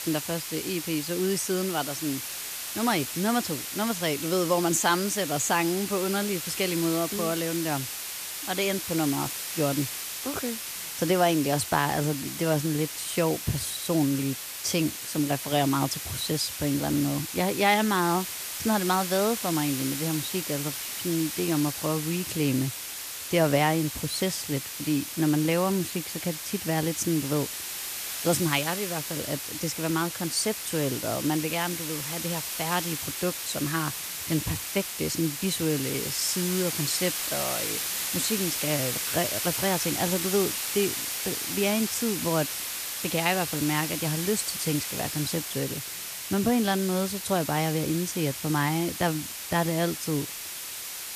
den der første EP, så ude i siden var der sådan nummer et, nummer to, nummer tre. Du ved, hvor man sammensætter sangen på underlige forskellige måder og prøver mm. at lave den der. Og det endte på nummer 14. Okay. Så det var egentlig også bare, altså, det, det, var sådan lidt sjov personlig ting, som refererer meget til process på en eller anden måde. Jeg, jeg er meget, sådan har det meget været for mig egentlig med det her musik, altså sådan en idé om at prøve at reclame det at være i en proces lidt, fordi når man laver musik, så kan det tit være lidt sådan, du ved, eller sådan har jeg det i hvert fald, at det skal være meget konceptuelt, og man vil gerne, du ved, have det her færdige produkt, som har den perfekte sådan visuelle side og koncept, og musikken skal referere til en... Altså, du ved, det, vi er i en tid, hvor det, det kan jeg i hvert fald mærke, at jeg har lyst til, at ting skal være konceptuelle. Men på en eller anden måde, så tror jeg bare, at jeg er ved at indse, at for mig, der, der er det altid